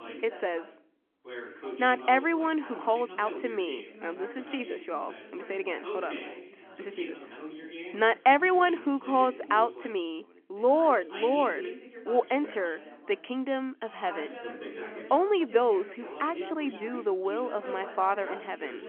It says, Not everyone who calls out to me. Now, this is Jesus, y'all. Let me say it again. Hold on. This is Jesus. Not everyone who calls out to me, Lord, Lord, will enter the kingdom of heaven. Only those who actually do the will of my Father in heaven